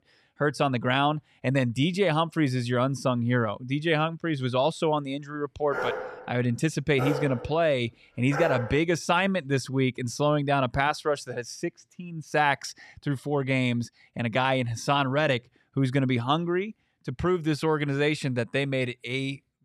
hurts on the ground. And then DJ Humphreys is your unsung hero. DJ Humphreys was also on the injury report, but I would anticipate he's going to play, and he's got a big assignment this week in slowing down a pass rush that has 16 sacks through four games, and a guy in Hassan Reddick who's going to be hungry. To prove this organization that they made a